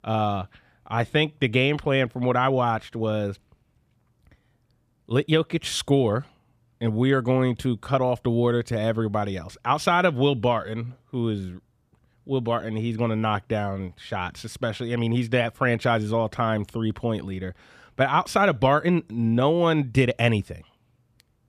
Uh, I think the game plan from what I watched was let Jokic score, and we are going to cut off the water to everybody else. Outside of Will Barton, who is Will Barton, he's going to knock down shots, especially. I mean, he's that franchise's all time three point leader. But outside of Barton, no one did anything.